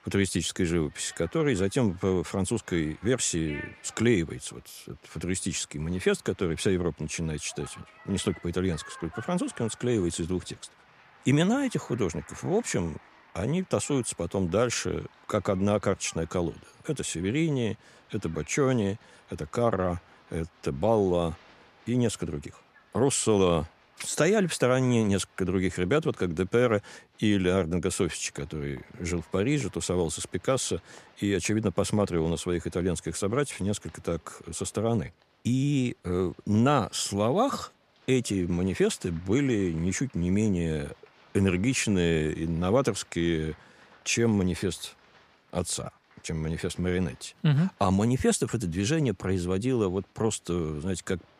футуристической живописи, который затем по французской версии склеивается вот этот футуристический манифест, который вся Европа начинает читать не столько по итальянски, сколько по французски, он склеивается из двух текстов. Имена этих художников, в общем, они тасуются потом дальше, как одна карточная колода. Это Северини, это Бачони, это Карра, это Балла и несколько других. Руссоло стояли в стороне несколько других ребят, вот как Депера или Арден Гасофич, который жил в Париже, тусовался с Пикассо и, очевидно, посматривал на своих итальянских собратьев несколько так со стороны. И э, на словах эти манифесты были ничуть не менее энергичные, инноваторские, чем манифест отца, чем манифест маринет. Uh-huh. А манифестов это движение производило вот просто, знаете, как